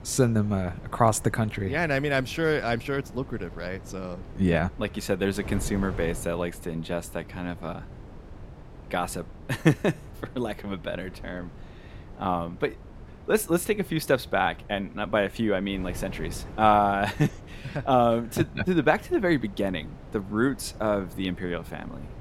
send them uh, across the country yeah and i mean i'm sure i'm sure it's lucrative right so yeah like you said there's a consumer base that likes to ingest that kind of uh, gossip for lack of a better term um but let's let's take a few steps back and not by a few i mean like centuries uh um, to, to the back to the very beginning the roots of the imperial family